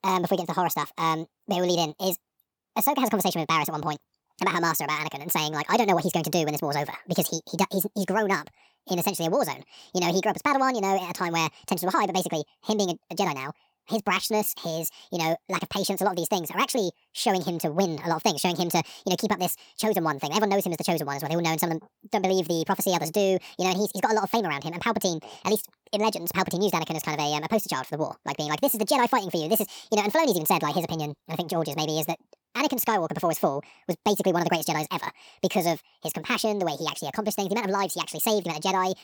um, before we get into the horror stuff, um, but it will lead in—is Ahsoka has a conversation with Barris at one point about her master, about Anakin, and saying like, "I don't know what he's going to do when this war's over because he—he's—he's do- he's grown up." in essentially a war zone. You know, he grew up as Padawan, you know, at a time where tensions were high, but basically him being a, a Jedi now, his brashness, his, you know, lack of patience, a lot of these things are actually showing him to win a lot of things, showing him to, you know, keep up this chosen one thing. Everyone knows him as the chosen one as well. They all know and some of them don't believe the prophecy others do, you know, and he's he's got a lot of fame around him and Palpatine at least in Legends, Palpatine used Anakin as kind of a um, a poster child for the war, like being like, This is the Jedi fighting for you. This is, you know, and Filoni's even said, like, his opinion, and I think George's maybe, is that Anakin Skywalker before his fall was basically one of the greatest Jedi's ever because of his compassion, the way he actually accomplished things, the amount of lives he actually saved, the amount of Jedi,